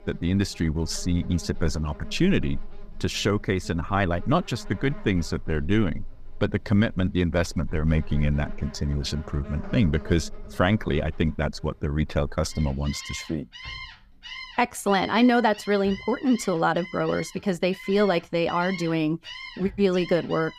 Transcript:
that the industry will see ESIP as an opportunity to showcase and highlight not just the good things that they're doing, but the commitment, the investment they're making in that continuous improvement thing. Because frankly, I think that's what the retail customer wants to see. Excellent. I know that's really important to a lot of growers because they feel like they are doing really good work